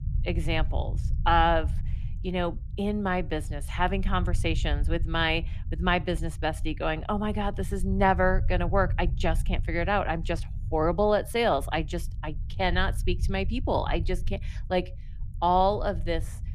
examples of you know in my business having conversations with my with my business bestie going oh my god this is never going to work i just can't figure it out i'm just horrible at sales i just i cannot speak to my people i just can't like all of this